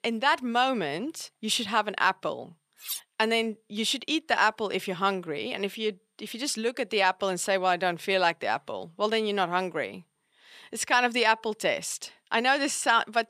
in that moment you should have an apple. And then you should eat the apple if you're hungry. And if you if you just look at the apple and say, Well, I don't feel like the apple, well then you're not hungry. It's kind of the apple test. I know this sound, but